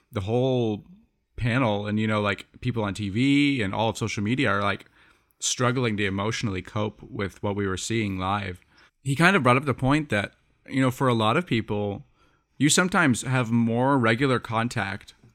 the whole panel and, you know, like people on TV and all of social media are like struggling to emotionally cope with what we were seeing live. He kind of brought up the point that, you know, for a lot of people, you sometimes have more regular contact